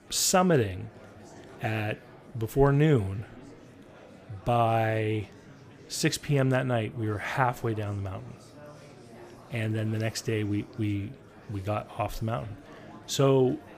summiting at before noon by 6 p.m. that night we were halfway down the mountain and then the next day we we we got off the mountain so